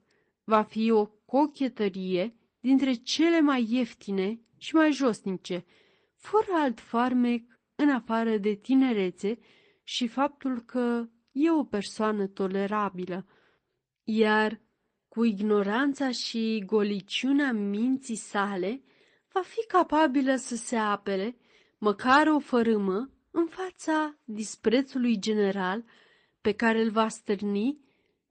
va fi o cochetărie dintre cele mai ieftine și mai josnice, fără alt farmec, în afară de tinerețe și faptul că e o persoană tolerabilă. Iar, cu ignoranța și goliciunea minții sale, va fi capabilă să se apere. Măcar o fărâmă în fața disprețului general pe care îl va stârni,